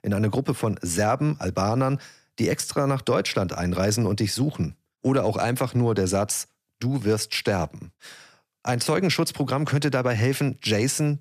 in eine Gruppe von Serben, Albanern, die extra nach Deutschland einreisen und dich suchen. Oder auch einfach nur der Satz, du wirst sterben. Ein Zeugenschutzprogramm könnte dabei helfen, Jason